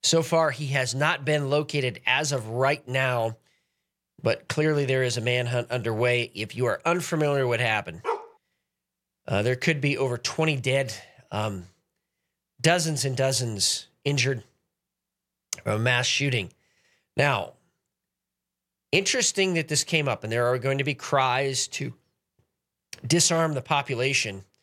so far, he has not been located as of right now. But clearly, there is a manhunt underway. If you are unfamiliar, with what happened? Uh, there could be over twenty dead, um, dozens and dozens injured. From a mass shooting. Now, interesting that this came up, and there are going to be cries to disarm the population,